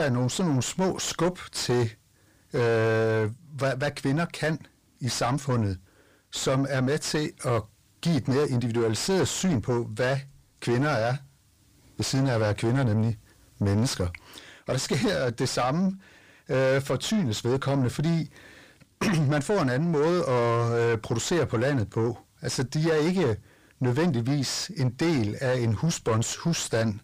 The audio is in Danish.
nogle, sådan nogle små skub til, øh, hvad, hvad kvinder kan i samfundet som er med til at give et mere individualiseret syn på, hvad kvinder er, ved siden af at være kvinder, nemlig mennesker. Og der sker det samme øh, for tynes vedkommende, fordi man får en anden måde at øh, producere på landet på. Altså de er ikke nødvendigvis en del af en husstand